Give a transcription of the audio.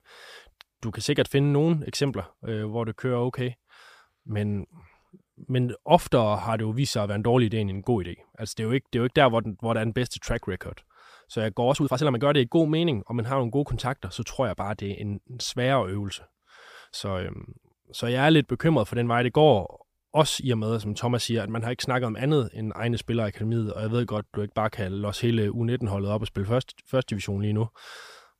Du kan sikkert finde nogle eksempler, hvor det kører okay. Men, men oftere har det jo vist sig at være en dårlig idé end en god idé. Altså det, er jo ikke, det er jo ikke der, hvor der er den bedste track record. Så jeg går også ud fra, selvom man gør det i god mening, og man har nogle gode kontakter, så tror jeg bare, det er en sværere øvelse. Så, så jeg er lidt bekymret for den vej, det går. Også i og med, at, som Thomas siger, at man har ikke snakket om andet end egne spillere i akademiet. Og jeg ved godt, at du ikke bare kan låse hele U19-holdet op og spille første, første division lige nu.